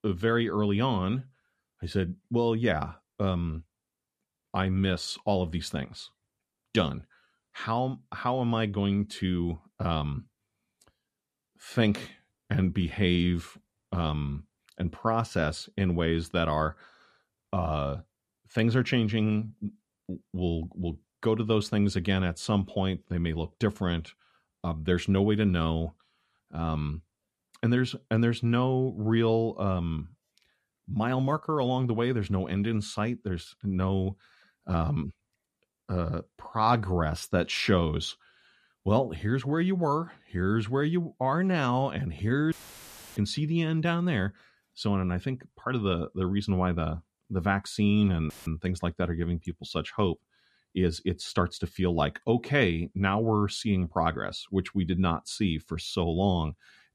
very early on, I said, "Well, yeah, um, I miss all of these things. Done. How how am I going to um, think?" And behave um, and process in ways that are uh, things are changing. We'll we'll go to those things again at some point. They may look different. Uh, there's no way to know. Um, and there's and there's no real um, mile marker along the way. There's no end in sight. There's no um, uh, progress that shows. Well, here's where you were. Here's where you are now, and here's can see the end down there. So, and I think part of the, the reason why the the vaccine and and things like that are giving people such hope is it starts to feel like okay, now we're seeing progress, which we did not see for so long,